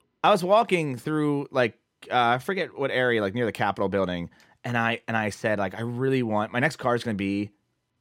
I was walking through like uh, I forget what area, like near the Capitol building, and I and I said like I really want my next car is going to be